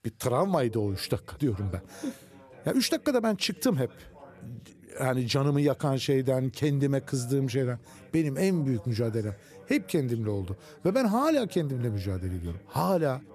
bir travmaydı o 3 dakika diyorum ben. Ya 3 dakikada ben çıktım hep hani canımı yakan şeyden kendime kızdığım şeyden benim en büyük mücadelem hep kendimle oldu ve ben hala kendimle mücadele ediyorum. Hala